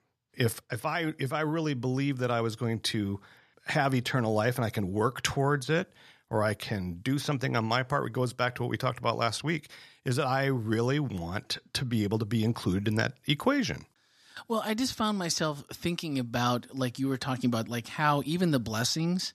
if if I if I really believe that I was going to have eternal life and I can work towards it or I can do something on my part, it goes back to what we talked about last week, is that I really want to be able to be included in that equation. Well, I just found myself thinking about like you were talking about like how even the blessings